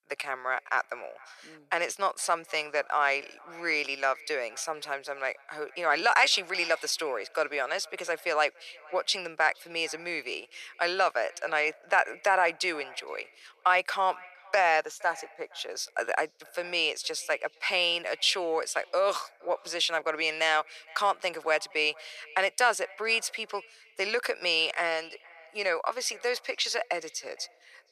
the camera at them all, mm. and it's not something that I really love doing. Sometimes I'm like, you know, I, lo- I actually really love the stories. Got to be honest, because I feel like watching them back for me is a movie. I love it, and I that that I do enjoy. I can't. Bare, the static pictures I, for me it's just like a pain a chore it's like ugh what position i've got to be in now can't think of where to be and it does it breeds people they look at me and you know obviously those pictures are edited